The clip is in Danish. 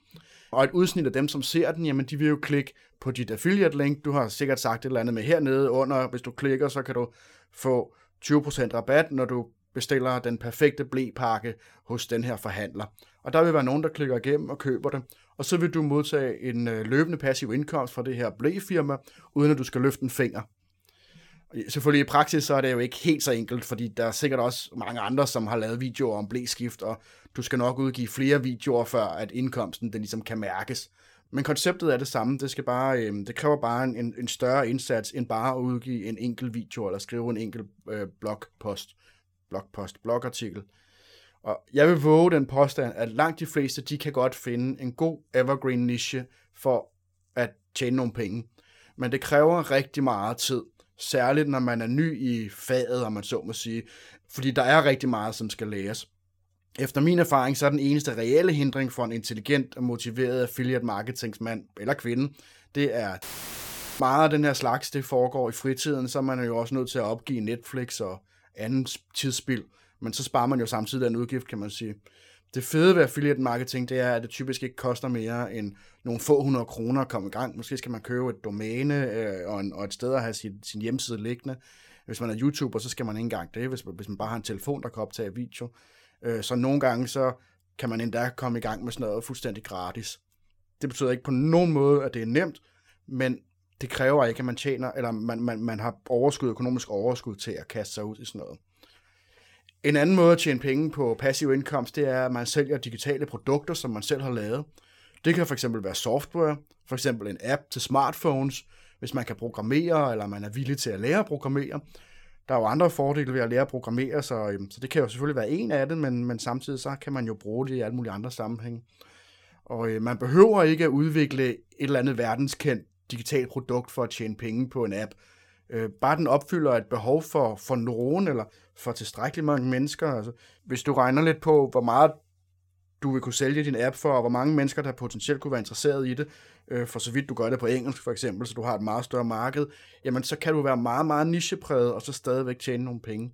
Og et udsnit af dem, som ser den, jamen de vil jo klikke på dit affiliate-link. Du har sikkert sagt et eller andet med hernede under. Hvis du klikker, så kan du få 20% rabat, når du bestiller den perfekte blæ-pakke hos den her forhandler. Og der vil være nogen, der klikker igennem og køber det. Og så vil du modtage en løbende passiv indkomst fra det her blæfirma, firma uden at du skal løfte en finger. Selvfølgelig i praksis så er det jo ikke helt så enkelt, fordi der er sikkert også mange andre, som har lavet videoer om ble-skift, og du skal nok udgive flere videoer før at indkomsten den ligesom kan mærkes. Men konceptet er det samme. Det, skal bare, øh, det kræver bare en, en, en større indsats end bare at udgive en enkel video eller skrive en enkel øh, blogpost, blogpost, blogartikel. Og jeg vil våge den påstand, at langt de fleste, de kan godt finde en god evergreen niche for at tjene nogle penge. Men det kræver rigtig meget tid, særligt når man er ny i faget, om man så må sige, fordi der er rigtig meget, som skal læres. Efter min erfaring, så er den eneste reelle hindring for en intelligent og motiveret affiliate marketingsmand eller kvinde, det er meget af den her slags, det foregår i fritiden, så er man er jo også nødt til at opgive Netflix og andet tidsspil, men så sparer man jo samtidig den udgift, kan man sige. Det fede ved affiliate marketing, det er, at det typisk ikke koster mere end nogle få hundrede kroner at komme i gang. Måske skal man købe et domæne øh, og, en, og et sted at have sin, sin hjemmeside liggende. Hvis man er youtuber, så skal man ikke engang det, hvis, hvis man bare har en telefon, der kan optage video. Øh, så nogle gange, så kan man endda komme i gang med sådan noget fuldstændig gratis. Det betyder ikke på nogen måde, at det er nemt, men det kræver ikke, at man tjener, eller man, man, man har overskud økonomisk overskud til at kaste sig ud i sådan noget. En anden måde at tjene penge på passiv indkomst, det er, at man sælger digitale produkter, som man selv har lavet. Det kan fx være software, fx en app til smartphones, hvis man kan programmere, eller man er villig til at lære at programmere. Der er jo andre fordele ved at lære at programmere, så, så det kan jo selvfølgelig være en af dem, men, men, samtidig så kan man jo bruge det i alle mulige andre sammenhæng. Og man behøver ikke at udvikle et eller andet verdenskendt digitalt produkt for at tjene penge på en app bare den opfylder et behov for for nogen eller for tilstrækkeligt mange mennesker. Altså, hvis du regner lidt på, hvor meget du vil kunne sælge din app for, og hvor mange mennesker, der potentielt kunne være interesseret i det, for så vidt du gør det på engelsk for eksempel, så du har et meget større marked, jamen så kan du være meget, meget nichepræget og så stadigvæk tjene nogle penge.